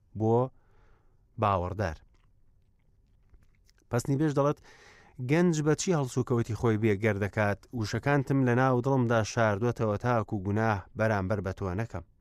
بۆ باوەڕدار. پسنیبێش دەڵات گەنج بە چی هەڵسوکەوتتی خۆی بێگەەردەکات وشەکانتم لە ناو دڵمدا شارووەتەوە تاکو گونا بەرامبەر بە ت نەکەم.